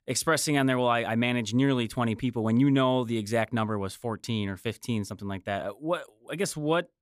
Expressing on there, well, I, I manage nearly 20 people when you know the exact number was 14 or 15, something like that. What, I guess, what,